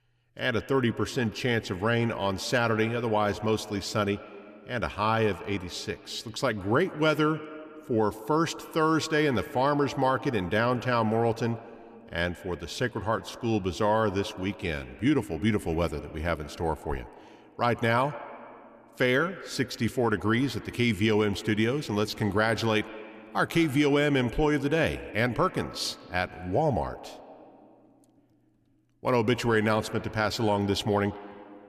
And a 30% chance of rain on Saturday. Otherwise, mostly sunny, and a high of 86. Looks like great weather for first Thursday in the Farmers Market in downtown Morrilton, and for the Sacred Heart School Bazaar this weekend. Beautiful, beautiful weather that we have in store for you. Right now, fair, 64 degrees at the KVOM studios, and let's congratulate our KVOM Employee of the Day, Ann Perkins, at Walmart. One obituary announcement to pass along this morning: